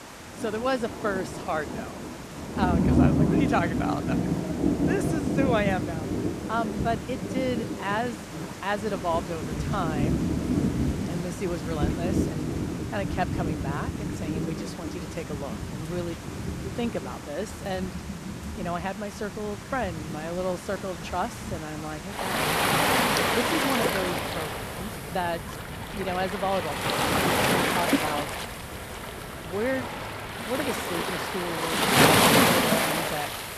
So there was a first hard no, because uh, I was like, what are you talking about? I'm, I'm, this is who I am now. Um, but it did as as it evolved over time, and Missy was relentless and kind of kept coming back and saying, we just want you to take a look and really think about this and you know i had my circle of friends my little circle of trust and i'm like hey guys this is one of those programs that you know as a volleyball coach you you talk about where what are the sleeper schools what are the programs that